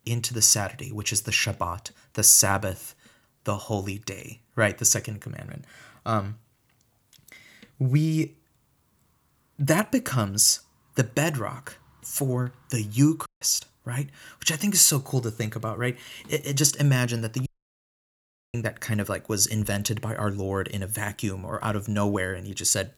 into the saturday which is the shabbat the sabbath the holy day right the second commandment um we that becomes the bedrock for the Eucharist, right? Which I think is so cool to think about, right? It, it just imagine that the Eucharist something that kind of like was invented by our Lord in a vacuum or out of nowhere, and He just said,